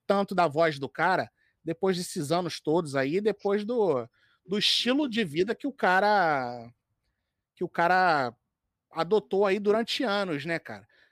tanto da voz do cara, depois desses anos todos aí, depois do, do estilo de vida que o cara... que o cara adotou aí durante anos, né, cara?